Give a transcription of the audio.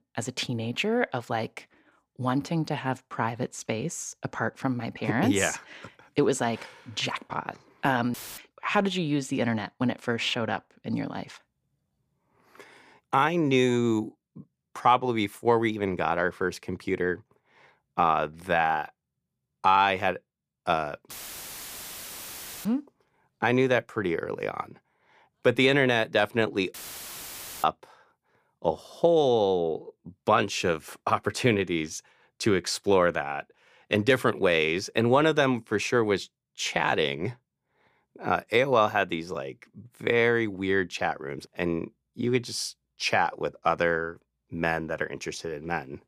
as a teenager of like wanting to have private space apart from my parents yeah it was like jackpot. Um, how did you use the internet when it first showed up in your life? I knew probably before we even got our first computer uh, that I had uh, I knew that pretty early on. But the internet definitely up a whole bunch of opportunities to explore that in different ways. And one of them for sure was chatting. Uh, AOL had these like very weird chat rooms, and you could just chat with other men that are interested in men.